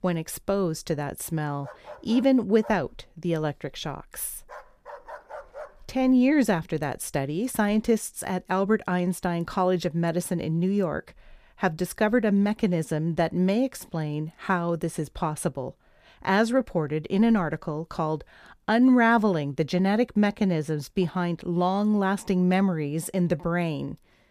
when exposed to that smell, even without the electric shocks. Ten years after that study, scientists at Albert Einstein College of Medicine in New York. Have discovered a mechanism that may explain how this is possible, as reported in an article called Unraveling the Genetic Mechanisms Behind Long Lasting Memories in the Brain